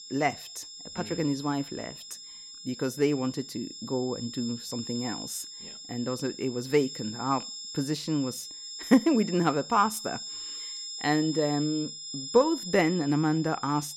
left. Patrick mm. and his wife left because they wanted to go and do something else. Yeah. And also, it was vacant. Our position was. we didn't have a pastor. And um, both Ben and Amanda